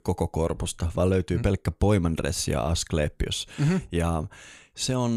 koko korpusta, vaan löytyy mm-hmm. pelkkä poimandressi ja Asclepius. Mm-hmm. Ja se on